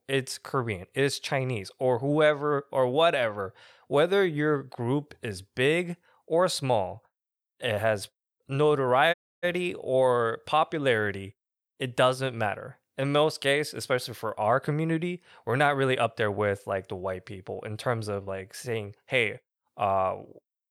it's Korean, it's Chinese, or whoever or whatever. Whether your group is big or small, it has notoriety or popularity. It doesn't matter. In most cases, especially for our community, we're not really up there with like the white people in terms of like saying, "Hey, uh,